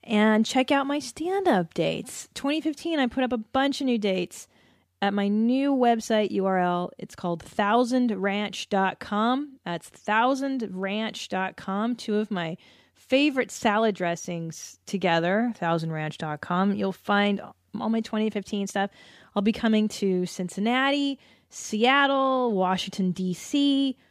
And check out my stand-up dates. 2015, I put up a bunch of new dates at my new website URL. It's called thousandranch.com. That's thousandranch.com. Two of my favorite salad dressings together, thousandranch.com. You'll find all my 2015 stuff. I'll be coming to Cincinnati, Seattle, Washington, D.C.,